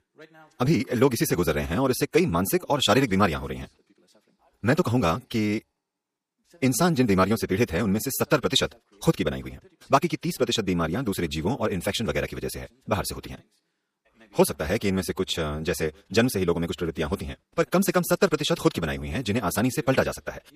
अभी लोग इसी से गुजर रहे हैं और इससे कई मानसिक और शारीरिक बीमारियां हो रही हैं मैं तो कहूंगा कि इंसान जिन बीमारियों से पीड़ित है उनमें से सत्तर प्रतिशत खुद की बनाई हुई हैं। बाकी की तीस प्रतिशत बीमारियां दूसरे जीवों और इन्फेक्शन वगैरह की वजह से, है, बाहर से है हो सकता है कि इनमें से कुछ जैसे जन्म से ही लोगों में कुछ प्रवृत्तियां होती हैं पर कम से कम सत्तर प्रतिशत खुद की बनाई हुई हैं जिन्हें आसानी से पलटा जा सकता है